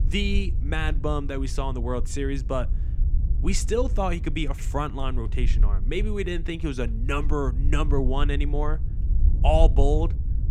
the mad bum that we saw in the World Series, but we still thought he could be a frontline rotation arm. Maybe we didn't think he was a number number one anymore, all bold,